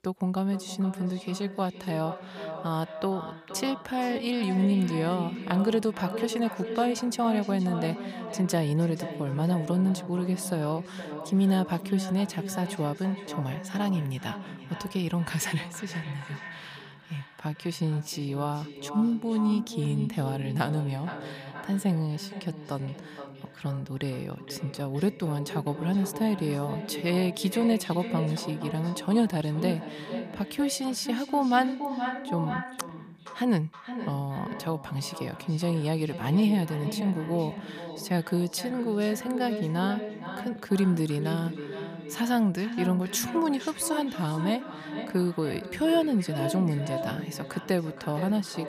공감해 주시는 분들 계실 것 같아요. 아또 7816님도요. 안 그래도 박효신의 굿바이 신청하려고 했는데 진짜 이 노래 듣고 얼마나 울었는지 모르겠어요. 김이나 박효신의 작사 조합은 정말 사랑입니다. 어떻게 이런 가사를 쓰셨나요? 예, 박효신 씨와 충분히 긴 대화를 나누며 탄생을 시켰던. 어 그런 노래예요. 진짜 오랫동안 작업을 하는 스타일이에요. 제 기존의 작업 방식이랑은 전혀 다른데 박효신 씨 하고만 좀 하는 어 작업 방식이에요. 굉장히 이야기를 많이 해야 되는 친구고 제가 그 친구의 생각이나 큰 그림들이나 사상들 이런 걸 충분히 흡수한 다음에 그거 표현은 이제 나중 문제다. 그래서 그때부터 하나씩